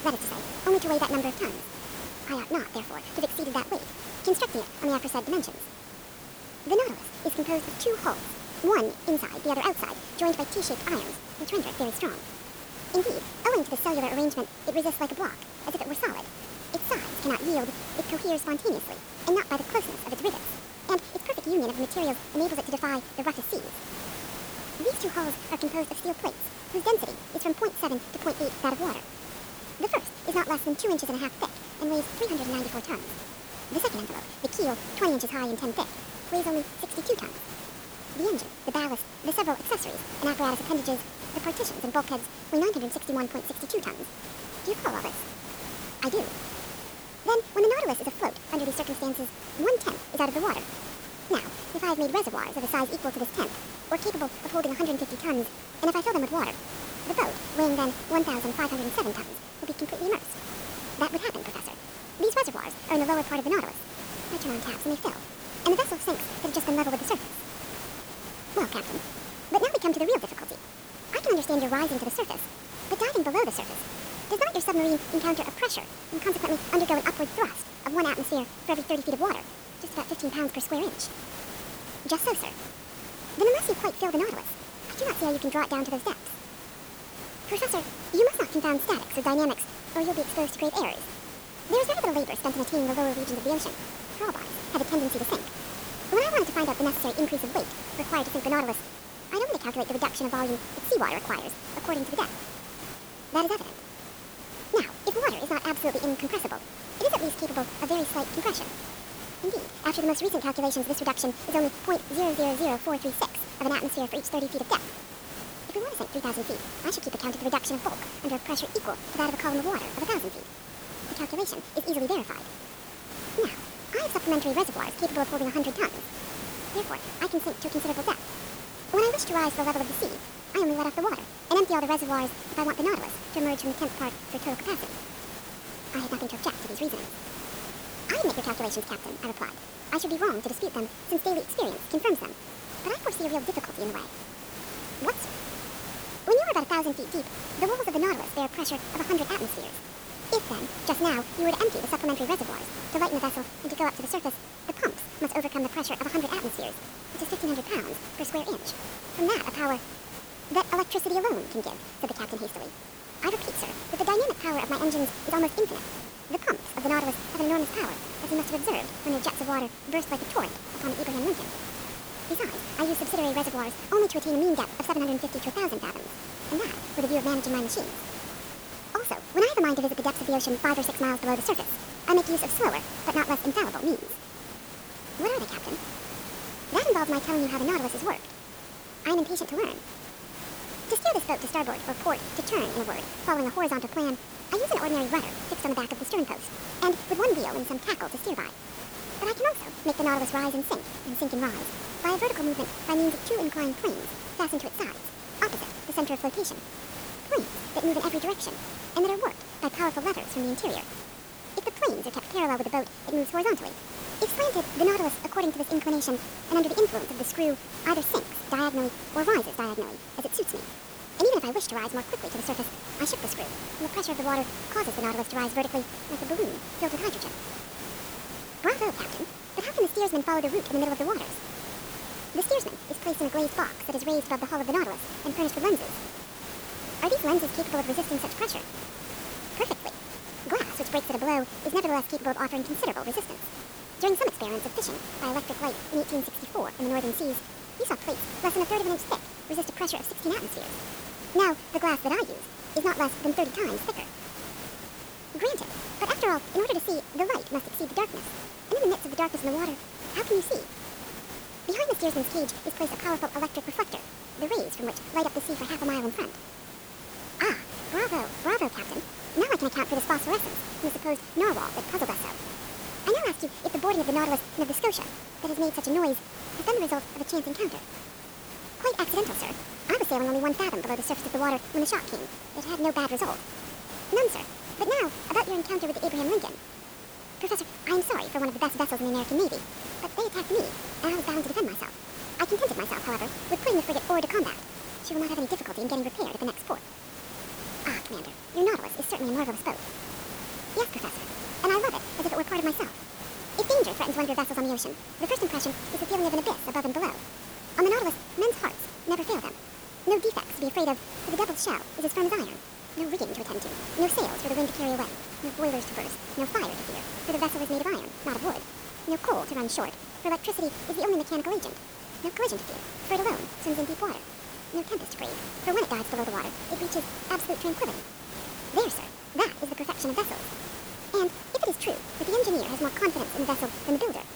That is to say, only to weigh that number of tons. I ought not, therefore, to have exceeded that weight, constructing it on the aforesaid dimensions. The Nautilus is composed of two hulls, one inside, the other outside, joined by T shaped irons, which render it very strong. Indeed, owing to the cellular arrangement, it resists like a block, as if it were solid. Its sides cannot yield, it coheres spontaneously. And not by the closeness of its rivets, and its perfect union of the materials enables it to defy the roughest seas. These two hulls are composed of steel plates whose density is from point seven to point eight that of water. The first is not less than two inches and a half thick and weighs three hundred ninety four tons. The second envelope, the keel twenty inches high and ten thick, Weighs only 62 tons. The engine, the ballast, the several accessories and apparatus appendages, the partitions and bulkheads, weigh 961.62 tons. Do you follow all this? I do. Then, when the Nautilus is afloat under these circumstances, one tenth is out of the water. Now, if I have made reservoirs of a size equal to this tenth, or capable of holding 150 tons, and if I fill them with water, the boat, weighing then 1,507 tons, will be completely immersed. That would happen, Professor. These reservoirs are in the lower part of the Nautilus. I turn on taps and they fill, and the vessel sinks that had just been level with the surface. Well, Captain, but now we come to the real difficulty. I can understand your rising to the surface, but diving below the surface, does not your submarine encounter a pressure and consequently undergo an upward thrust of one atmosphere for every thirty feet of water, just about fifteen pounds per square inch? Just so, sir. Then, unless you quite fill the Nautilus, I do not see how you can draw it down to those depths. Professor, you must not confound statics with dynamics, or you'll be exposed to grave errors. There is very little labor spent in attaining the lower regions of the ocean, for all bodies have a tendency to sink. When I wanted to find out the necessary increase of weight required to sink the Nautilus, I had only to calculate the reduction of volume that seawater acquires according to the depth. That is evident. Now, if water is not absolutely incompressible, it is at least capable of very slight compression. Indeed, after the most recent calculations, this reduction is only 0. 0.000436 of an atmosphere for each 30 feet of depth. If we want to sink 3,000 feet, I should keep account of the reduction of bulk under a pressure equal to that of a column of water of 1,000 feet. The calculation is easily verified. Now, I have supplementary reservoirs capable of holding a hundred tons. Therefore, I can sink to a considerable depth. When I wish to rise to the level of the sea, I only let off the water and empty all the reservoirs if I want the Nautilus to emerge from the tenth part of her total capacity. I had nothing to object to these reasonings. I admit your calculations, captain, I replied. I should be wrong to dispute them, since daily experience confirms them. But I foresee a real difficulty in the way. What, sir? When you are about a thousand feet deep, the walls of the Nautilus bear a pressure of a hundred atmospheres. If, then, just now, you were to empty the supplementary reservoirs to lighten the vessel and to go up to the surface, the pumps must overcome the pressure of a hundred atmospheres which is fifteen hundred pounds per square inch. From that a power... that electricity alone can give, said the captain hastily. I repeat, sir, that the dynamic power of my engines is almost infinite. The pumps of the Nautilus have an enormous power, as you must have observed when their jets of water burst like a torrent upon the Abraham Lincoln. Besides, I use subsidiary reservoirs only to attain a mean depth of seven hundred fifty to a thousand fathoms, and that with a view of managing my machines. Also, when I have a mind to visit the depths of the ocean five or six miles below the surface, I make use of slower, but not less infallible, means. What are they, Captain? That involves my telling you how the Nautilus is worked. I am impatient to learn. To steer this boat to starboard or port to turn, in a word, following a horizontal plan, I use an ordinary rudder fixed on the back of the stern post, and with one wheel and some tackle to steer by. But I can also make the Nautilus rise and sink and sink and rise, by a vertical movement by means of two inclined planes, fastened to its sides, opposite the centre of flotation. Planes that move in every direction. And that are worked by powerful levers from the interior. If the planes are kept parallel with the boat, it moves horizontally. If slanted, the Nautilus, according to this inclination and under the influence of the screw, either sinks diagonally or rises diagonally as it suits me. And even if I wish to rise more quickly to the surface, I ship the screw, and the pressure of the water causes the Nautilus to rise vertically. Like a balloon filled with hydrogen. Bravo, captain! But how can the steersman follow the route in the middle of the waters? The steersman is placed in a glazed box that is raised above the hull of the Nautilus and furnished with lenses. Are these lenses capable of resisting such pressure? Perfectly. Glass, which breaks at a blow, is nevertheless capable of offering considerable resistance. During some experiments of fishing by electric light in 1864 in the northern seas, we saw plates less than a third of an inch thick resist a pressure of sixteen atmospheres. Now, the glass that I use is not less than thirty times thicker. Granted, but after all, in order to see, the light must exceed the darkness, and in the midst of the darkness in the water, how can you see? Behind the steersman's cage is placed a powerful electric reflector, the rays from which light up the sea for half a mile in front. Ah, bravo, Bravo, Captain! Now I can account for this phosphorescence in the supposed narwhal that puzzled us so. I now ask you if the boarding of the Nautilus and of the Scotia that has made such a noise has been the result of a chance encounter, quite accidental, sir. I was sailing only one fathom below the surface of the water when the shock came it had no bad result none sir but now about your encounter with the abraham lincoln professor i am sorry for one of the best vessels in the american navy but they attacked me and i was bound to defend myself i contented myself however with putting the frigate oar to combat she will not have any difficulty in getting repaired at the next port Ah, Commander, your Nautilus is certainly a marvelous boat. Yes, Professor, and I love it as if it were part of myself. If danger threatens one of your vessels on the ocean, the first impression is the feeling of an abyss above and below. On the Nautilus, men's hearts never fail them. No defects to be afraid of, for the double shell is as firm as iron. No rigging to attend to, no sails for the wind to carry away. No boilers to burst, no fire to fear, for the vessel is made of iron, not of wood, no coal to run short, for electricity is the only mechanical agent, no collision to fear, for it alone swims in deep water, no tempest to brave, for when it dives below the water it reaches absolute tranquillity. There, sir, that is the perfection of vessels. And if it is true, that the engineer has more confidence in the vessel than the builder,